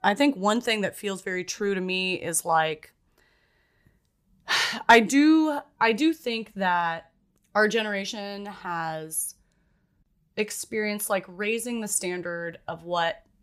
I think one thing that feels very true to me is like I do I do think that our generation has experienced like raising the standard of what